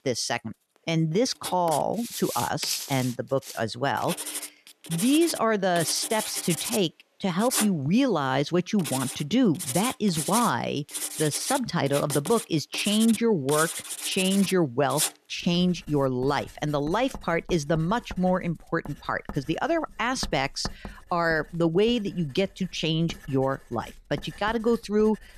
this second and this call to us and the book as well these are the steps to take to help you realize what you want to do. That is why the subtitle of the book is Change Your Work, Change Your Wealth. Change your life. And the life part is the much more important part because the other aspects are the way that you get to change your life. But you got to go through